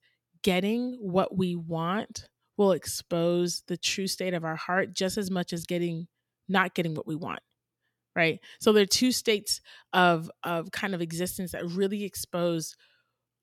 getting what we want will expose the true state of our heart just as much as getting not getting what we want. Right? So there are two states of of kind of existence that really expose